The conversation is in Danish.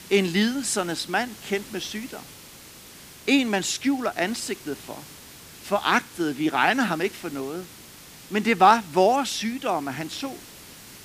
En lidelsernes mand kendt med sygdom. En, man skjuler ansigtet for. Foragtet, vi regner ham ikke for noget. Men det var vores sygdomme, han tog.